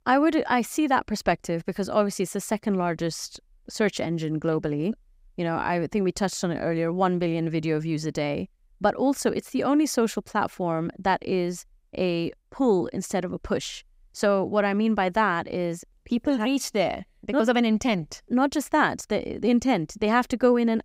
i would i see that perspective because obviously it's the second largest search engine globally you know i think we touched on it earlier 1 billion video views a day but also it's the only social platform that is a pull instead of a push so what i mean by that is people have, reach there because look, of an intent not just that the, the intent they have to go in and